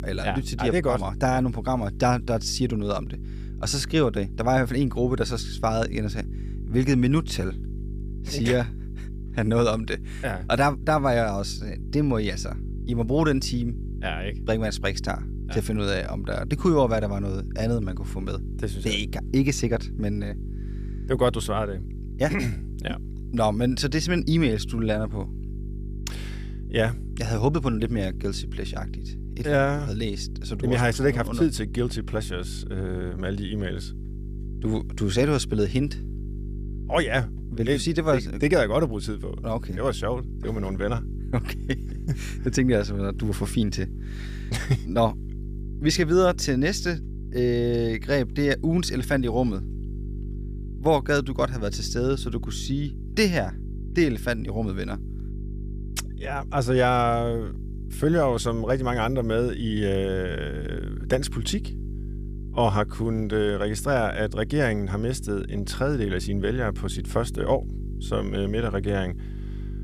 eller ja. lyt til de her Ej, det programmer. Godt. Der er nogle programmer, der, der siger du noget om det. Og så skriver det. Der var i hvert fald en gruppe, der så svarede igen og sagde, hvilket minut siger han noget om det? Ja. Og der, der var jeg også, det må I altså, I må bruge den time, ja, bring med en sprikstar ja. til at finde ud af, om der, det kunne jo være, at der var noget andet, man kunne få med. Det, synes jeg. det er ikke, ikke sikkert, men... Uh... Det var godt, du svarede det. ja. Ja. ja. Nå, men så det er simpelthen e-mails, du lander på. Ja. Jeg havde håbet på noget lidt mere Guilty Pleasure-agtigt. Et ja. Noget, du havde læst. Altså, du Jamen, var, jeg har så, jeg sådan ikke under. haft tid til Guilty Pleasures øh, med alle de e-mails. Du, du sagde, du har spillet Hint. Åh oh, ja. Vil Vel du det kan det det, det jeg godt at bruge tid på. Okay. Det var sjovt. Det var med nogle venner. Okay. Det tænkte jeg altså, du var for fin til. Nå. Vi skal videre til næste øh, greb. Det er ugens Elefant i rummet. Hvor gad du godt have været til stede, så du kunne sige, det her, det er Elefanten i rummet, venner. Ja, altså jeg følger jo som rigtig mange andre med i øh, dansk politik og har kunnet øh, registrere, at regeringen har mistet en tredjedel af sine vælgere på sit første år som øh, midterregering.